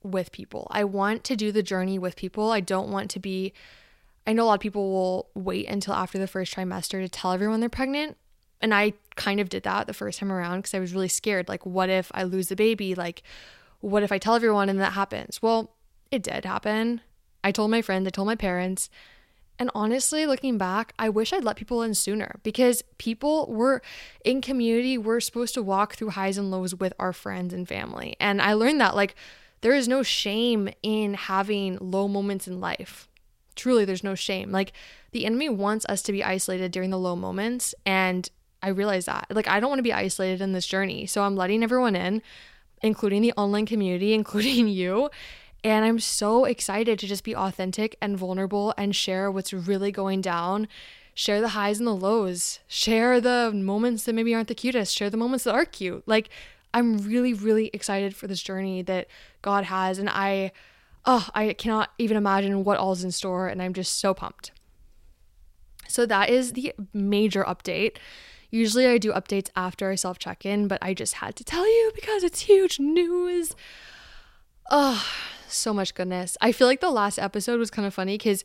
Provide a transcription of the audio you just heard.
with people. I want to do the journey with people. I don't want to be, I know a lot of people will wait until after the first trimester to tell everyone they're pregnant and i kind of did that the first time around cuz i was really scared like what if i lose the baby like what if i tell everyone and that happens well it did happen i told my friends i told my parents and honestly looking back i wish i'd let people in sooner because people were in community we're supposed to walk through highs and lows with our friends and family and i learned that like there is no shame in having low moments in life truly there's no shame like the enemy wants us to be isolated during the low moments and I realize that. Like, I don't want to be isolated in this journey. So, I'm letting everyone in, including the online community, including you. And I'm so excited to just be authentic and vulnerable and share what's really going down. Share the highs and the lows. Share the moments that maybe aren't the cutest. Share the moments that are cute. Like, I'm really, really excited for this journey that God has. And I, oh, I cannot even imagine what all's in store. And I'm just so pumped. So, that is the major update. Usually I do updates after I self check in but I just had to tell you because it's huge news. Oh, so much goodness. I feel like the last episode was kind of funny cuz